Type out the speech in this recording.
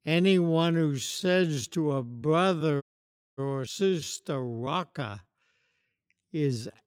Anyone who says to a brother or sister, Raka, is